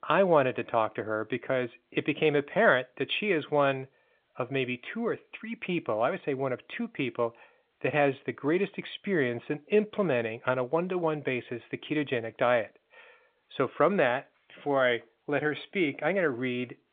I wanted to talk to her because it became apparent that she is one of maybe two or three people, I would say one of two people, that has the greatest experience in implementing on a one to one basis the ketogenic diet. So, from that, before I let her speak, I'm going to read.